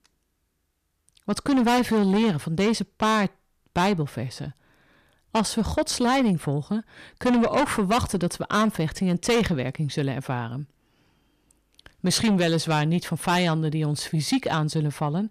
Wat kunnen wij veel leren van deze paar Bijbelversen? Als we Gods leiding volgen, kunnen we ook verwachten dat we aanvechting en tegenwerking zullen ervaren. Misschien weliswaar niet van vijanden die ons fysiek aan zullen vallen,